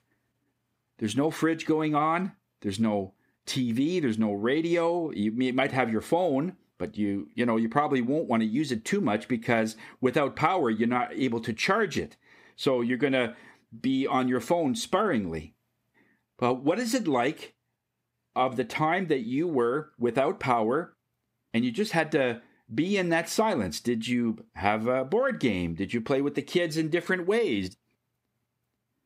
there's no fridge going on there's no tv there's no radio you may, might have your phone but you you know you probably won't want to use it too much because without power you're not able to charge it so you're going to be on your phone sparingly but what is it like of the time that you were without power and you just had to be in that silence? Did you have a board game? Did you play with the kids in different ways?